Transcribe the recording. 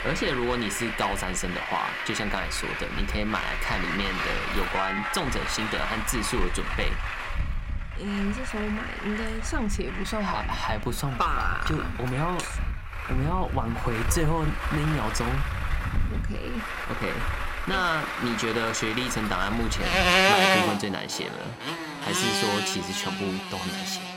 而且如果你是高三生的话，就像刚才说的，你可以买来看里面的有关重症心得和自述的准备。嗯、欸，这时候买应该尚且不算晚还还不算晚吧就我们要我们要挽回最后那一秒钟。OK OK，那你觉得学历程档案目前哪一部分最难写呢？还是说其实全部都很难写？